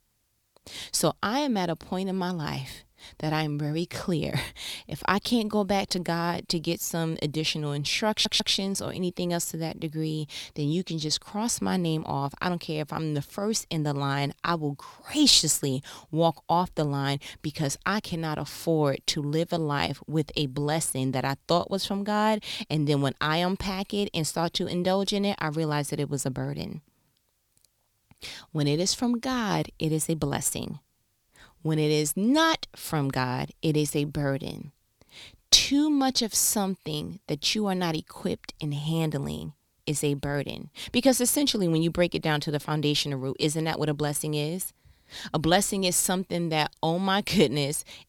So I am at a point in my life that i'm very clear if i can't go back to god to get some additional instructions or anything else to that degree then you can just cross my name off i don't care if i'm the first in the line i will graciously walk off the line because i cannot afford to live a life with a blessing that i thought was from god and then when i unpack it and start to indulge in it i realize that it was a burden when it is from god it is a blessing when it is not from God, it is a burden. Too much of something that you are not equipped in handling is a burden. Because essentially when you break it down to the foundational root, isn't that what a blessing is? A blessing is something that, oh my goodness,